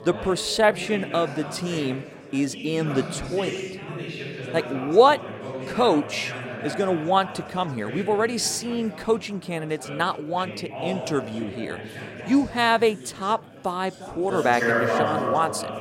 The perception of the team is in the toilet. Like, what coach is going to want to come here? We've already seen coaching candidates not want to interview here. You have a top five quarterback in Deshaun Watson.